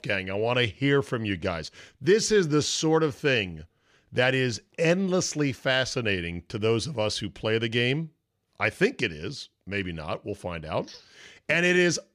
gang. I want to hear from you guys." This is the sort of thing that is endlessly fascinating to those of us who play the game. I think it is. Maybe not. We'll find out. And it is